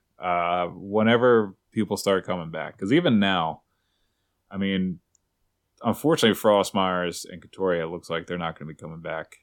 uh whenever people start coming back because even now i mean unfortunately frost Myers, and Katori, it looks like they're not going to be coming back